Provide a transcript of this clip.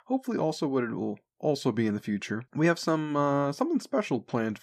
hopefully also what it will also be in the future. We have some uh, something special planned